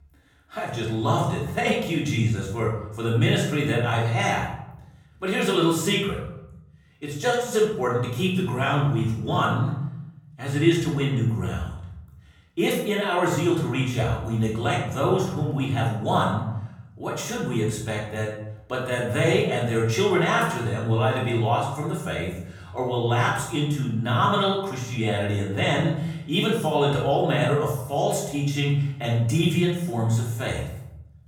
i've just loved it thank you jesus for, for the ministry that i've had. but here's a little secret it's just as important to keep the ground we've won as it is to win new ground if in our zeal to reach out we neglect those whom we have won what should we expect that. But that they and their children after them will either be lost from the faith or will lapse into nominal Christianity and then even fall into all manner of false teaching and deviant forms of faith.